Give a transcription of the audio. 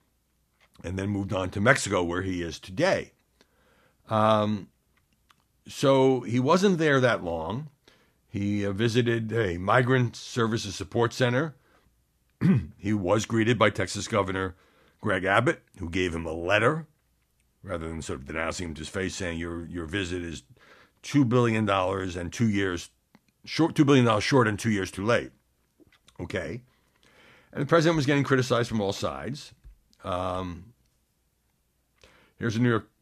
and then moved on to Mexico where he is today. Um, so he wasn't there that long. He uh, visited a migrant services support center. He was greeted by Texas Governor Greg Abbott, who gave him a letter, rather than sort of denouncing him to his face, saying your, your visit is two billion dollars and two years short, two billion dollars short and two years too late. Okay, and the president was getting criticized from all sides. Um, here's a New York